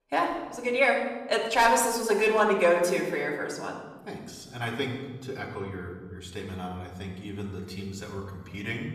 yeah it was a good year it, travis this was a good one to go to for your first one thanks and i think to echo your your statement on it i think even the teams that were competing